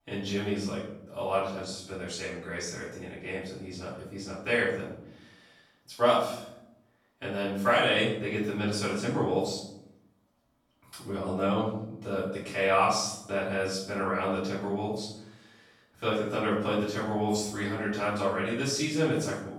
and Jimmy's like a lot of times it's been their saving grace there at the end of games. And he's not if he's not there, then it's rough. And then Friday they get the Minnesota Timberwolves. We all know the the chaos that has been around the Timberwolves. I feel like the Thunder have played the Timberwolves 300 times already this season. It's like